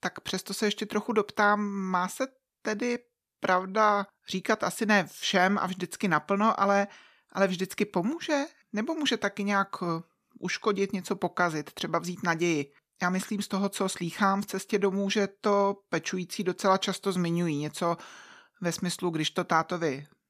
tak přesto se ještě trochu doptám, má se tedy pravda říkat asi ne všem a vždycky naplno, ale, ale vždycky pomůže? Nebo může taky nějak uškodit, něco pokazit, třeba vzít naději. Já myslím, z toho, co slýchám v cestě domů, že to pečující docela často zmiňují. Něco ve smyslu, když to tátovi